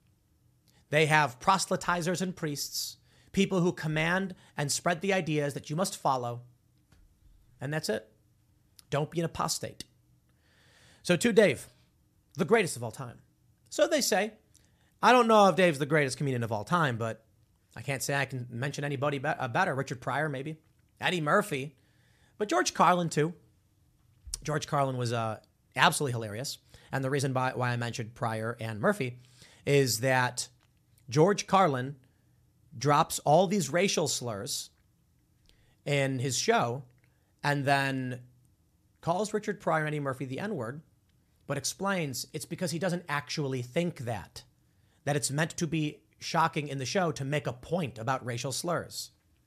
They have proselytizers and priests, people who command and spread the ideas that you must follow. And that's it. Don't be an apostate. So, to Dave, the greatest of all time. So they say, I don't know if Dave's the greatest comedian of all time, but I can't say I can mention anybody better. Richard Pryor, maybe. Eddie Murphy. But George Carlin, too. George Carlin was uh, absolutely hilarious. And the reason why I mentioned Pryor and Murphy is that George Carlin drops all these racial slurs in his show and then calls Richard Pryor and Eddie Murphy the N word, but explains it's because he doesn't actually think that. That it's meant to be shocking in the show to make a point about racial slurs.